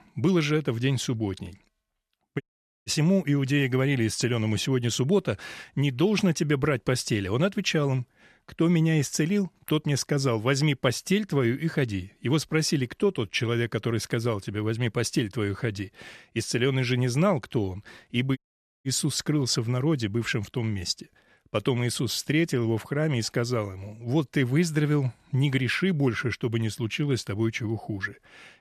Было же это в день субботний. Посему иудеи говорили исцеленному сегодня суббота, не должно тебе брать постели. Он отвечал им, кто меня исцелил, тот мне сказал, возьми постель твою и ходи. Его спросили, кто тот человек, который сказал тебе, возьми постель твою и ходи. Исцеленный же не знал, кто он, ибо Иисус скрылся в народе, бывшем в том месте. Потом Иисус встретил его в храме и сказал ему, вот ты выздоровел, не греши больше, чтобы не случилось с тобой чего хуже.